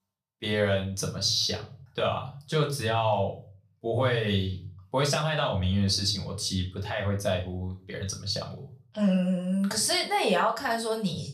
别人怎么想。对啊，就只要不会不会伤害到我名誉的事情，我其实不太会在乎别人怎么想我。嗯，可是那也要看说你